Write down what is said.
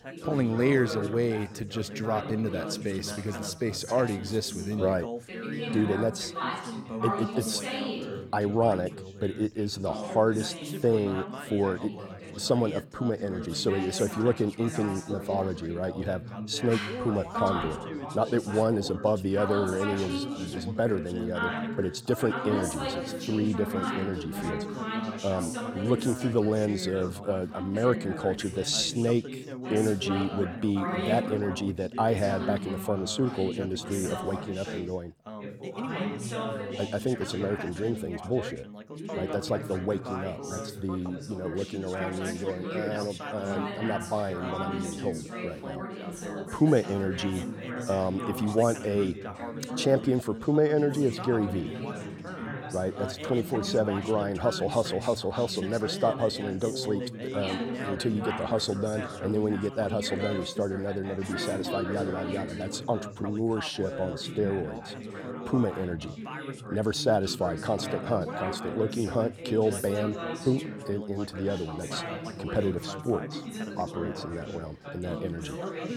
pulling layers away to just drop into that space because the space already exists within. Right, there. dude. And that's, it, it, it's ironic, but it is the hardest thing for it. Someone of Puma energy. So, so if you look in Incan mythology, right, you have snake, puma, condor. Not that one is above the other or any is, is better than the other, but it's different energies. It's three different energy fields. Um, looking through the lens of uh, American culture, the snake energy would be that energy that I had back in the pharmaceutical industry of waking up and going, I, I think this American dream thing is bullshit. Right? That's like the waking up. That's the, you know, looking around you and going, I don't, uh, I'm not buying what I'm being told right now. Puma energy. Um, if you want a champion for Puma energy, it's Gary Vee, right? That's 24 7 grind, hustle, hustle, hustle, hustle. Never stop hustling. Don't sleep um, until you get the hustle done. And then when you get that hustle done, you start another, never be satisfied, yada, yada, yada. That's entrepreneurship on steroids. Puma energy. Never satisfied, constant hunt, constant looking, hunt, kill, bam, boom, and into the other one. That's competitive sports operates in that realm, in that energy.